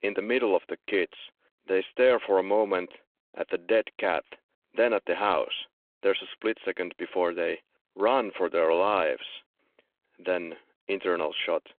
in the middle of the kids they stare for a moment at the dead cat then at the house there's a split second before they run for their lives then internal shot